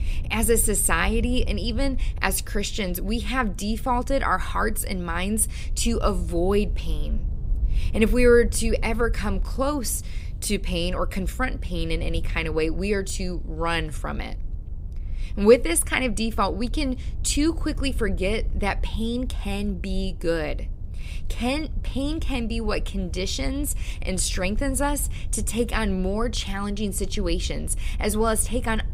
As a society, and even as Christians, we have defaulted our hearts and minds to avoid pain and if we were to ever come close to pain or confront pain in any kind of way we are to run from it and with this kind of default we can too quickly forget that pain can be good can, pain can be what conditions and strengthens us to take on more challenging situations as well as take on